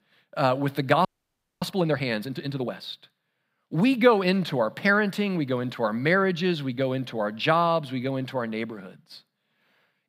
with the gospel in their hands into, into the West, we go into our parenting, we go into our marriages, we go into our jobs, we go into our neighborhoods,